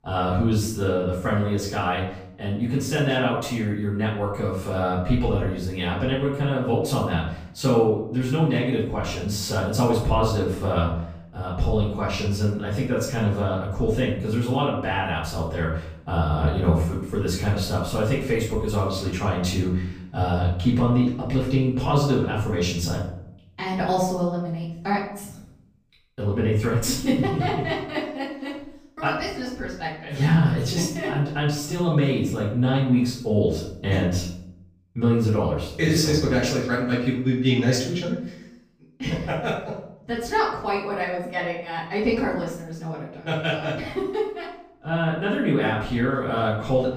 uh, who is the the friendliest guy, and you can send that out to your your network of uh, people that are using the app, and everyone kind of votes on that. So there's no negative questions; uh, it's always positive. Uh, uh, polling questions, and I think that's kind of a, a cool thing because there's a lot of bad apps out there, uh, you know, for, for this kind of stuff. So I think Facebook is obviously trying to uh, keep on the uplifting, positive affirmation side, and also eliminate threats. Eliminate threats from a business perspective. yeah, it's just I'm I'm still amazed. Like nine weeks old and yeah. millions of dollars. Is, is Facebook forth. actually threatened by people being nice to each other? That's not quite what I was getting at. I think our listeners know what I'm talking about. uh, another new app here uh, called